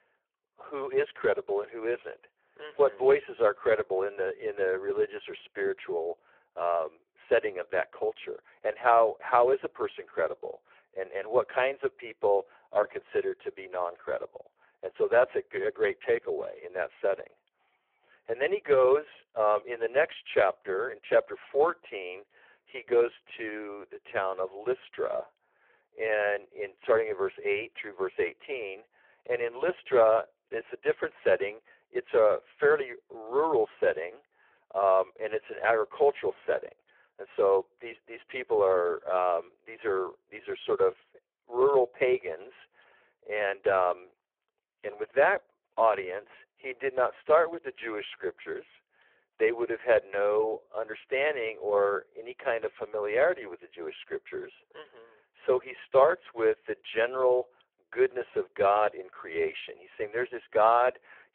who is credible and who isn't. Mm-hmm. What voices are credible in the in the religious or spiritual um, setting of that culture, and how how is a person credible, and and what kinds of people are considered to be non credible, and so that's a, g- a great takeaway in that setting. And then he goes um, in the next chapter, in chapter fourteen, he goes to the town of Lystra, and in starting in verse eight through verse eighteen, and in Lystra. It's a different setting. It's a fairly rural setting um, and it's an agricultural setting. And so these these people are um, these are these are sort of rural pagans and um, and with that audience, he did not start with the Jewish scriptures. They would have had no understanding or any kind of familiarity with the Jewish scriptures. Mm-hmm. So he starts with the general, goodness of God in creation he's saying there's this God